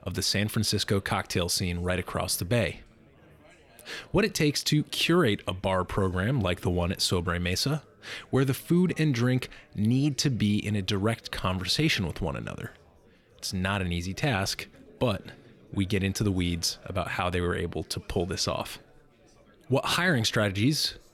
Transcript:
of the San Francisco cocktail scene right across the bay. What it takes to curate a bar program like the one at Sobre Mesa, where the food and drink need to be in a direct conversation with one another. It's not an easy task, but we get into the weeds about how they were able to pull this off. What hiring strategies